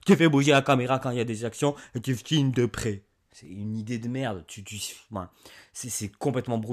Tu fais bouger la caméra quand il y a des actions et tu team de près. C'est une idée de merde. C'est complètement